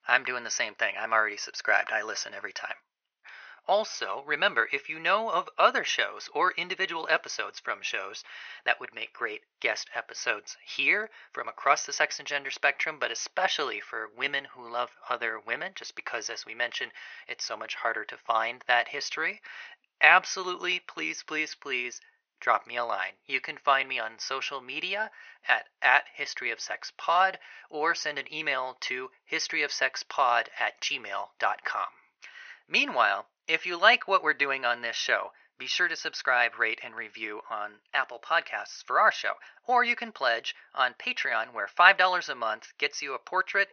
I'm doing the same thing. I'm already subscribed, I listen every time. Also, remember if you know of other shows or individual episodes from shows that would make great guest episodes here from across the sex and gender spectrum, but especially for women who love other women, just because, as we mentioned, it's so much harder to find that history. Absolutely, please, please, please drop me a line. You can find me on social media at, at History of Sex or send an email to History of Sex Pod at gmail.com. Meanwhile, if you like what we're doing on this show, be sure to subscribe, rate, and review on Apple Podcasts for our show. Or you can pledge on Patreon, where $5 a month gets you a portrait